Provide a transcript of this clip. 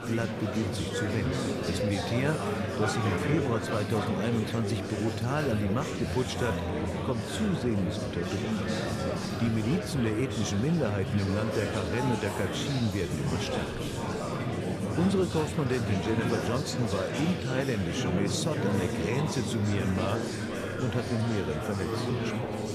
Blatt beginnt sich zu wenden. Das Militär, das sich im Februar 2021 brutal an die Macht geputscht hat, kommt zusehends unter Druck. Die Milizen der ethnischen Minderheiten im Land der Karen und der Kachin werden immer stärker. Unsere Korrespondentin Jennifer Johnson war im thailändischen Mesot an der Grenze zu Myanmar und hat mit mehreren Verletzten gesprochen.